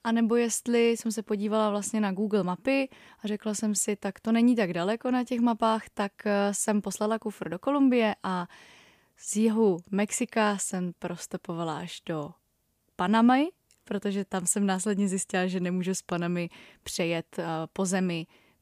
anebo jestli jsem se podívala vlastně na Google mapy a řekla jsem si, tak to není tak daleko na těch mapách, tak jsem poslala kufr do Kolumbie a z jihu Mexika jsem prostopovala až do Panamy, protože tam jsem následně zjistila, že nemůžu s Panamy přejet po zemi